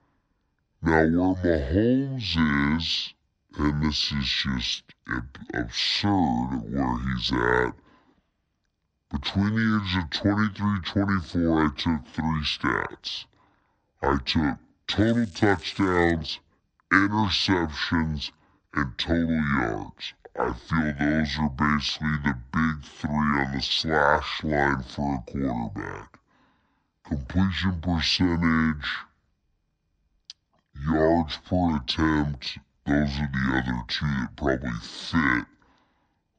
Now, where Mahomes is, and this is just absurd, where he's at between the ages of 23, 24. I took three stats. I took total touchdowns, interceptions, and total yards. I feel those are basically the big three on the slash line for a quarterback. Completion percentage. Yards per attempt; those are the other two that probably fit